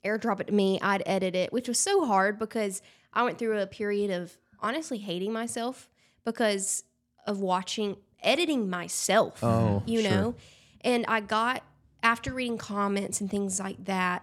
airdrop it to me. I'd edit it, which was so hard because I went through a period of honestly hating myself because of watching editing myself. Oh, you sure. know? And I got after reading comments and things like